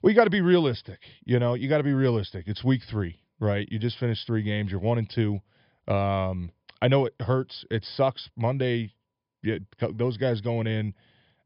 Well, We got to be realistic. You know, you got to be realistic. It's week three, right? You just finished three games. You are one and two. Um, I know it hurts. It sucks. Monday, yeah, those guys going in.